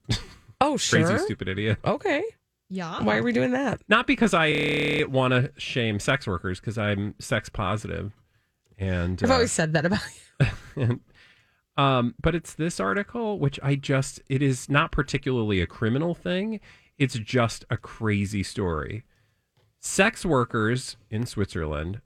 oh, crazy sure? stupid idiot? Okay, yeah. Why are we doing that? Not because I want to shame sex workers, because I'm sex positive, and I've uh, always said that about you. Um, but it's this article, which I just, it is not particularly a criminal thing. It's just a crazy story. Sex workers in Switzerland